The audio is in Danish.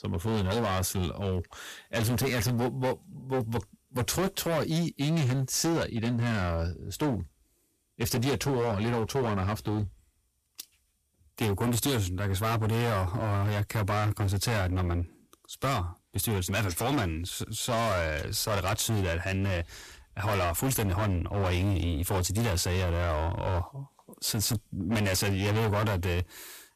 har fået en advarsel og alt sådan ting. Altså, hvor, hvor, hvor, hvor trygt tror I, Inge han sidder i den her stol, efter de her to år, lidt over to år, har haft derude? Det er jo kun bestyrelsen, der kan svare på det, og, og, jeg kan jo bare konstatere, at når man spørger bestyrelsen, i hvert fald formanden, så, så, så er det ret tydeligt, at han øh, holder fuldstændig hånden over Inge i, i forhold til de der sager der, og, og så, så, men altså, jeg ved jo godt, at øh,